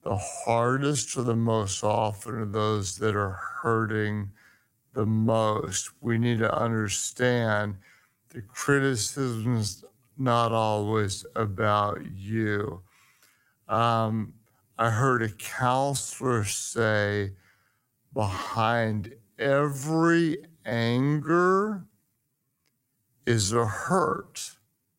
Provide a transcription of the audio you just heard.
the hardest or the most often are those that are hurting the most. We need to understand the criticism is not always about you. Um, I heard a counselor say, behind every anger is a hurt.